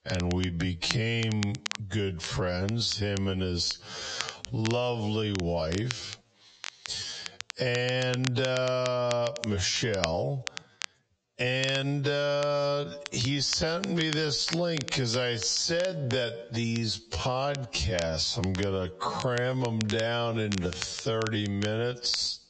and we became good friends, him and his lovely wife, and uh, Michelle. And uh, he sent me this link because I said that these podcasts I'm going to cram them down into 30 minutes